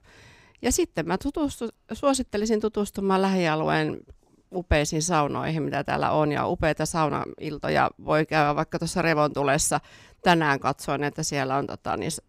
ja sitten mä tutustu, suosittelisin tutustumaan lähialueen upeisiin saunoihin, mitä täällä on, ja upeita saunailtoja voi käydä vaikka tuossa Revontulessa. Tänään katsoin, että siellä on tota, niin